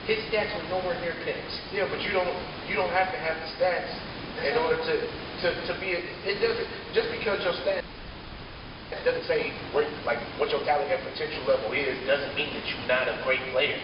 His stats were nowhere near Penix. Yeah, but you don't you don't have to have the stats That's in order true? to to to be a, it doesn't just because your stats doesn't say where like what your talent and potential level is doesn't mean that you're not a great player.